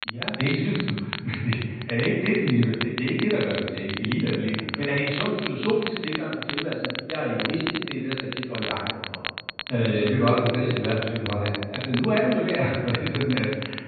Ja. Det synes du. Men det er, ikke det, de, det er ikke det, der gør dem til eliteatleter. Men er det en sund filosofisk tilgang til tilværelsen? Jeg er egoistisk. Det er det, der skal til, for at jeg kan komme frem. Så bliver du aldrig øh, den bedste i øh, verden, du har det. Altså, nu er du jo der, hvor det er sådan, at, at,